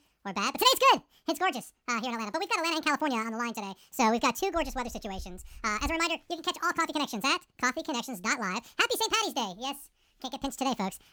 or bad, but today it's good. It's gorgeous uh, here in Atlanta, but we've got Atlanta and California on the line today, so we've got two gorgeous weather situations. Uh, as a reminder, you can catch all Coffee Connections at CoffeeConnections.live. Happy St. Patty's Day! Yes. Can't get pinched today, folks.